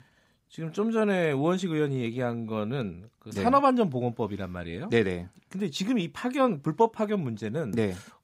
지금 좀 전에 우원식 의원이 얘기한 거는 그 네. 산업안전보건법이란 말이에요. 네. 그런데 지금 이 파견 불법 파견 문제는 네.